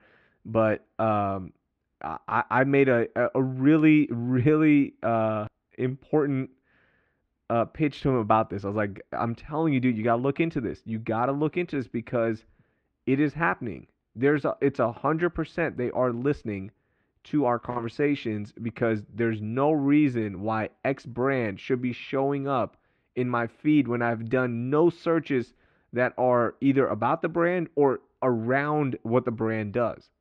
But um, I, I made a a really, really uh, important uh, pitch to him about this. I was like, I'm telling you, dude, you got to look into this. You got to look into this because it is happening. There's, a, it's a hundred percent. They are listening to our conversations because there's no reason why X brand should be showing up in my feed when i've done no searches that are either about the brand or around what the brand does